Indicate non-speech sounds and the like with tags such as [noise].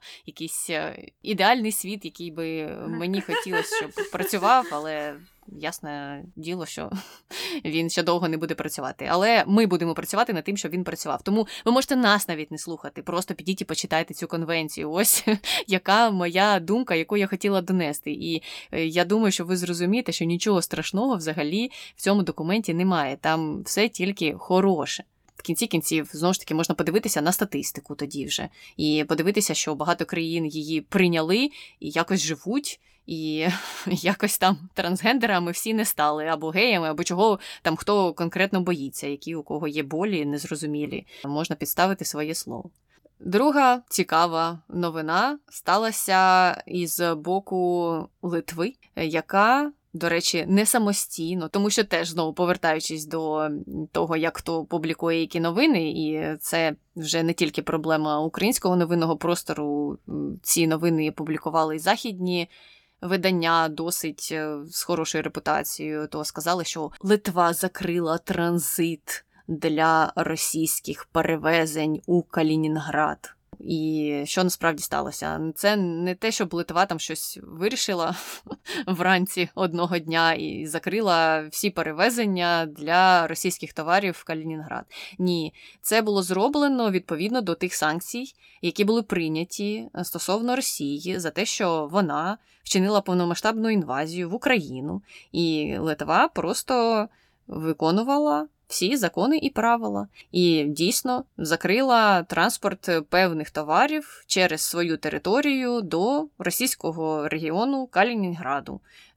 Якийсь ідеальний світ, який би мені хотілося, щоб працював, але. Ясне діло, що він ще довго не буде працювати. Але ми будемо працювати над тим, щоб він працював. Тому ви можете нас навіть не слухати. Просто підіть і почитайте цю конвенцію. Ось яка моя думка, яку я хотіла донести. І я думаю, що ви зрозумієте, що нічого страшного взагалі в цьому документі немає. Там все тільки хороше в кінці кінців знову ж таки можна подивитися на статистику тоді вже і подивитися, що багато країн її прийняли і якось живуть. І якось там трансгендерами всі не стали або геями, або чого там хто конкретно боїться, які у кого є болі, незрозумілі, можна підставити своє слово. Друга цікава новина сталася із боку Литви, яка, до речі, не самостійно, тому що теж знову повертаючись до того, як хто публікує які новини, і це вже не тільки проблема українського новинного простору. ці новини публікували й західні. Видання досить з хорошою репутацією, того сказали, що Литва закрила транзит для російських перевезень у Калінінград. І що насправді сталося? Це не те, щоб Литва там щось вирішила [смі] вранці одного дня і закрила всі перевезення для російських товарів в Калінінград. Ні, це було зроблено відповідно до тих санкцій, які були прийняті стосовно Росії за те, що вона вчинила повномасштабну інвазію в Україну, і Литва просто виконувала. Всі закони і правила і дійсно закрила транспорт певних товарів через свою територію до російського регіону Калінінграду.